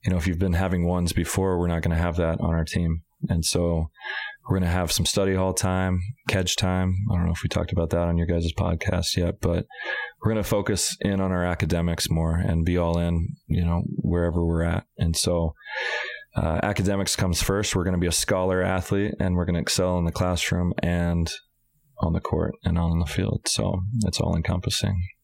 you know if you've been having ones before we're not gonna have that on our team and so we're gonna have some study hall time catch time i don't know if we talked about that on your guys' podcast yet but we're going to focus in on our academics more and be all in, you know, wherever we're at. And so uh, academics comes first. We're going to be a scholar athlete and we're going to excel in the classroom and on the court and on the field. So it's all encompassing.